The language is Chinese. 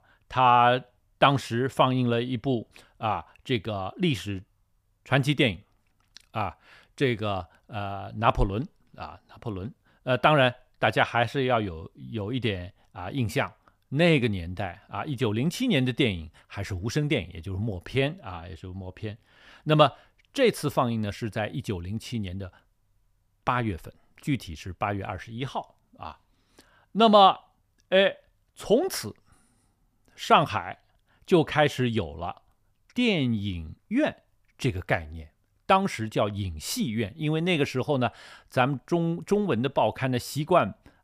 他当时放映了一部啊，这个历史传奇电影，啊，这个呃，拿破仑啊，拿破仑，呃，当然大家还是要有有一点啊印象，那个年代啊，一九零七年的电影还是无声电影，也就是默片啊，也是默片。那么这次放映呢，是在一九零七年的八月份，具体是八月二十一号啊。那么，哎，从此。上海就开始有了电影院这个概念，当时叫影戏院，因为那个时候呢，咱们中中文的报刊呢习惯